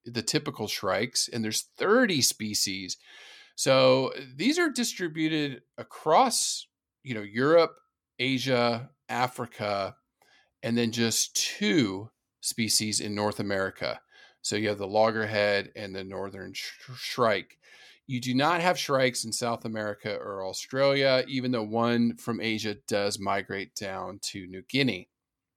the typical shrikes and there's 30 species so these are distributed across you know europe asia africa and then just two species in north america so you have the loggerhead and the northern shrike you do not have Shrikes in South America or Australia, even though one from Asia does migrate down to New Guinea.